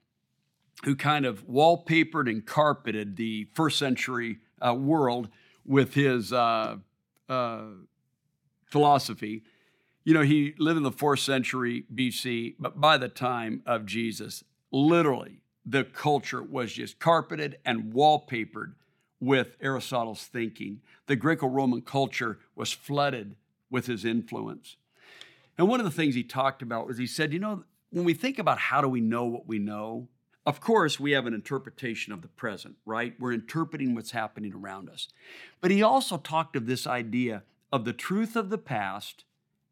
who kind of wallpapered and carpeted the first century uh, world with his uh, uh, philosophy, you know, he lived in the fourth century BC, but by the time of Jesus, literally the culture was just carpeted and wallpapered with Aristotle's thinking. The Greco Roman culture was flooded with his influence. And one of the things he talked about was he said, you know, when we think about how do we know what we know, of course we have an interpretation of the present, right? We're interpreting what's happening around us. But he also talked of this idea of the truth of the past